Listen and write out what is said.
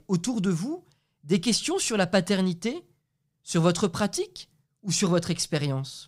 autour de vous des questions sur la paternité, sur votre pratique ou sur votre expérience